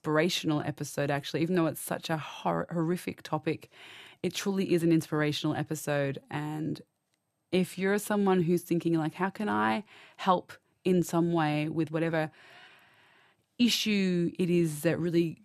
episode. Actually, even though it's such a hor- horrific topic, it truly is an inspirational episode. And if you're someone who's thinking, like, how can I help in some way with whatever issue it is that really